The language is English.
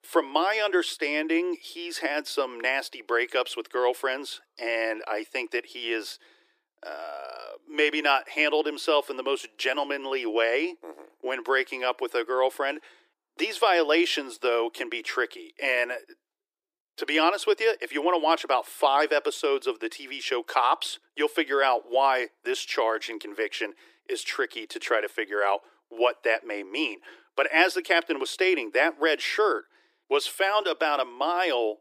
from my understanding he's had some nasty breakups with girlfriends and i think that he is uh, maybe not handled himself in the most gentlemanly way mm-hmm. when breaking up with a girlfriend these violations though can be tricky and to be honest with you if you want to watch about five episodes of the tv show cops you'll figure out why this charge and conviction is tricky to try to figure out what that may mean but as the captain was stating that red shirt was found about a mile